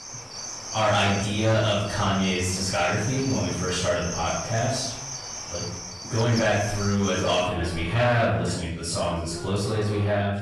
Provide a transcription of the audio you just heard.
our idea of Kanye's discography when we first started the podcast. Going back through as often as we have, listening to the songs as closely as we have,